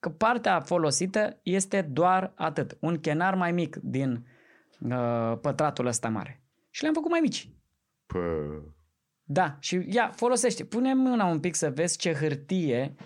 Că partea folosită este doar atât. Un chenar mai mic din uh, pătratul ăsta mare. Și le-am făcut mai mici. Pă. Da. Și ia, folosește. Pune mâna un pic să vezi ce hârtie